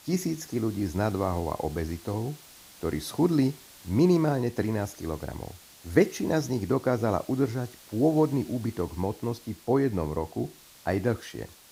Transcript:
tisícky ľudí s nadváhou a obezitou, ktorí schudli minimálne 13 kg. Väčšina z nich dokázala udržať pôvodný úbytok hmotnosti po jednom roku aj dlhšie.